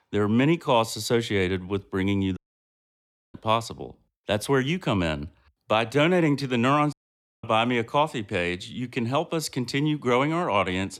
there are many costs associated with bringing you the content possible. That's where you come in. By donating to the Neuron Buy Me a Coffee page, you can help us continue growing our audience,